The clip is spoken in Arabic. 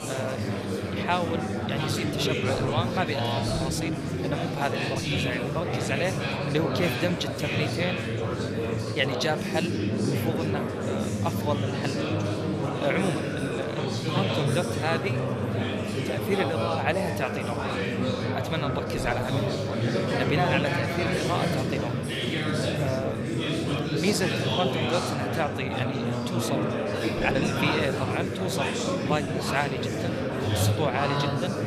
يحاول يعني يزيد تشبع الالوان ما بدي بتفاصيل لانه مو بهذا اللي بركز عليه اللي بركز عليه اللي هو كيف دمج التقنيتين يعني جاب حل المفروض انه افضل من الحل الموجود. عموما الكوانتوم دوت هذه بتاثير الاضاءه عليها تعطي لون. اتمنى نركز على هذه النقطه ان بناء على تاثير الاضاءه تعطي لون. ميزه الكوانتوم دوت انها تعطي يعني توصل على الفي اي طبعا توصل البرايتنس عالي جدا، السطوع عالي جدا،